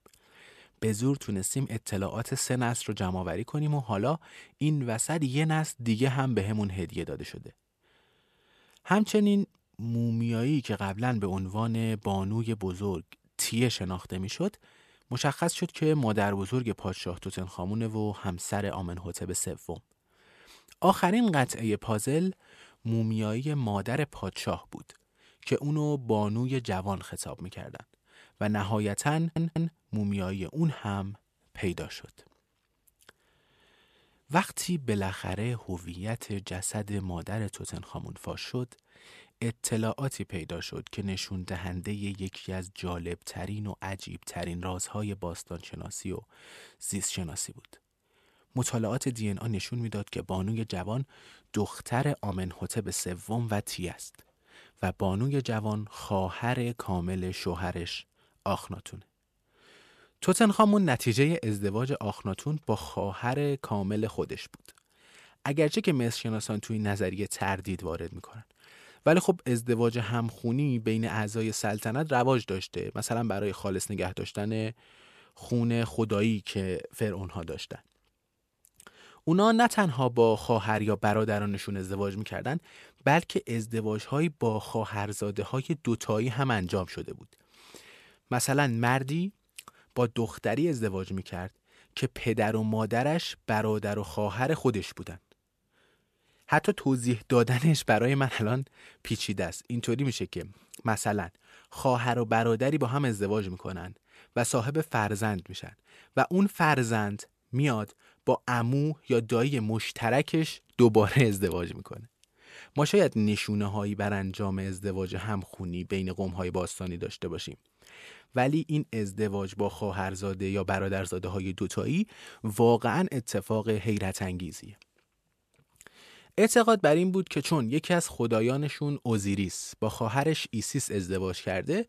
به زور تونستیم اطلاعات سه نسل رو جمع وری کنیم و حالا این وسط یه نسل دیگه هم به همون هدیه داده شده. همچنین مومیایی که قبلا به عنوان بانوی بزرگ تیه شناخته میشد، مشخص شد که مادر بزرگ پادشاه توتنخامون و همسر آمنهتب سوم آخرین قطعه پازل مومیایی مادر پادشاه بود که اونو بانوی جوان خطاب میکردند و نهایتا مومیایی اون هم پیدا شد. وقتی بالاخره هویت جسد مادر توتنخامون فاش شد، اطلاعاتی پیدا شد که نشون دهنده یکی از جالبترین و عجیب ترین رازهای باستان و زیست شناسی بود. مطالعات دی این نشون میداد که بانوی جوان دختر به سوم و تی است و بانوی جوان خواهر کامل شوهرش آخناتونه. توتنخامون نتیجه ازدواج آخناتون با خواهر کامل خودش بود. اگرچه که مصرشناسان توی نظریه تردید وارد میکنن ولی خب ازدواج همخونی بین اعضای سلطنت رواج داشته مثلا برای خالص نگه داشتن خون خدایی که فرعون ها داشتند اونا نه تنها با خواهر یا برادرانشون ازدواج میکردن بلکه ازدواج با خواهرزاده های دوتایی هم انجام شده بود مثلا مردی با دختری ازدواج میکرد که پدر و مادرش برادر و خواهر خودش بودند حتی توضیح دادنش برای من الان پیچیده است اینطوری میشه که مثلا خواهر و برادری با هم ازدواج میکنند و صاحب فرزند میشن و اون فرزند میاد با امو یا دایی مشترکش دوباره ازدواج میکنه ما شاید نشونه هایی بر انجام ازدواج همخونی بین قوم های باستانی داشته باشیم ولی این ازدواج با خواهرزاده یا برادرزاده های دوتایی واقعا اتفاق حیرت انگیزیه اعتقاد بر این بود که چون یکی از خدایانشون اوزیریس با خواهرش ایسیس ازدواج کرده